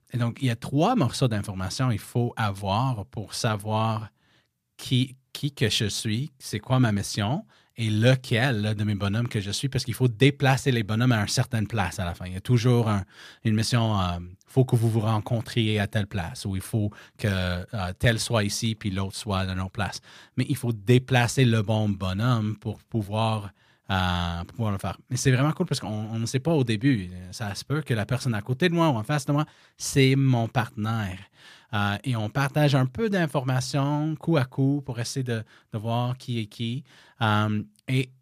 Et donc, il y a trois morceaux d'information il faut avoir pour savoir qui, qui que je suis, c'est quoi ma mission. Et lequel de mes bonhommes que je suis, parce qu'il faut déplacer les bonhommes à une certaine place à la fin. Il y a toujours un, une mission, il euh, faut que vous vous rencontriez à telle place, ou il faut que euh, tel soit ici, puis l'autre soit à leur place. Mais il faut déplacer le bon bonhomme pour pouvoir, euh, pouvoir le faire. Mais c'est vraiment cool parce qu'on ne sait pas au début, ça se peut, que la personne à côté de moi ou en face de moi, c'est mon partenaire. Uh, et on partage un peu d'informations coup à coup pour essayer de, de voir qui est qui. Um, et